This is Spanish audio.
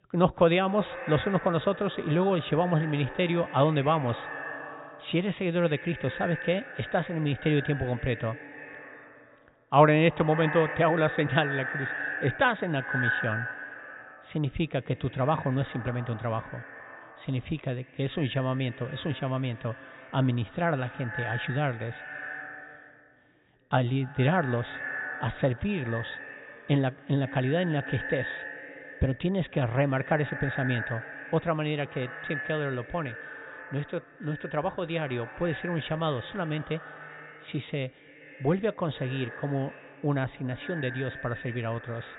nos codeamos los unos con los otros y luego llevamos el ministerio a donde vamos. Si eres seguidor de Cristo, ¿sabes qué? Estás en el ministerio de tiempo completo. Ahora en este momento te hago la señal de la cruz. Estás en la comisión. Significa que tu trabajo no es simplemente un trabajo. Significa de que es un llamamiento, es un llamamiento a ministrar a la gente, a ayudarles, a liderarlos, a servirlos en la, en la calidad en la que estés. Pero tienes que remarcar ese pensamiento. Otra manera que Tim Keller lo pone, nuestro, nuestro trabajo diario puede ser un llamado solamente si se vuelve a conseguir como una asignación de Dios para servir a otros.